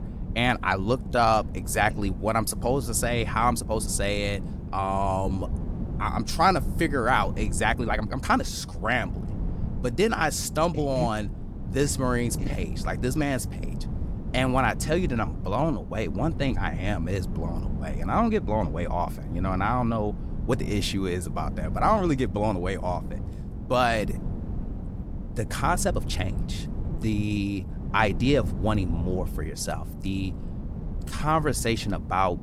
and i looked up exactly what i'm supposed to say how i'm supposed to say it um I, i'm trying to figure out exactly like i'm, I'm kind of scrambling but then i stumble on this marine's page like this man's page and when i tell you that i'm blown away one thing i am is blown away and i don't get blown away often you know and i don't know what the issue is about that, but I don't really get blown away often. But the concept of change, the idea of wanting more for yourself, the conversation about